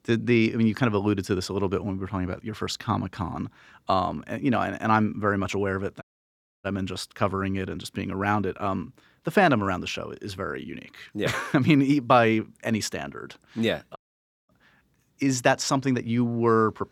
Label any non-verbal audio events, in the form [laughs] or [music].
Did the I mean, you kind of alluded to this a little bit when we were talking about your first Comic Con, um, you know, and, and I'm very much aware of it thanks Adam and just covering it and just being around it. Um, the fandom around the show is very unique. Yeah, [laughs] I mean, he, by any standard. Yeah, is that something that you were